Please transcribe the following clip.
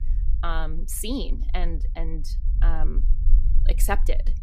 um, seen and and um, accepted,